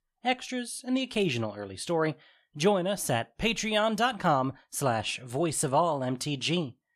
extras, and the occasional early story, join us at patreon.com slash voiceofallmtg.